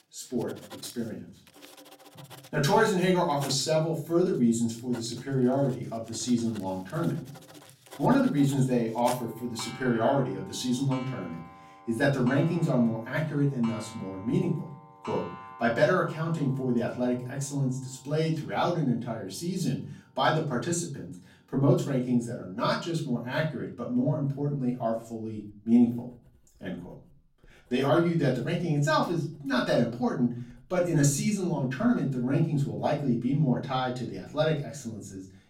sport experience now, Torres and Hagar offer several further reasons for the superiority of the season long tournament. One of the reasons they offer for the superiority of the season long tournament is that the rankings are more accurate and thus more meaningful. Quote By better accounting for the athletic excellence displayed throughout an entire season by the participants, promotes rankings that are not just more accurate, but more importantly, are fully meaningful. End quote. They argue that the ranking itself is not that important, but in a season long tournament, the rankings will likely be more tied to the athletic excellences